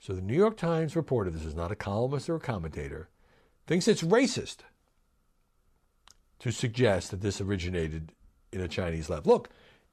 so the new york times reporter this is not a columnist or a commentator thinks it's racist to suggest that this originated in a chinese lab look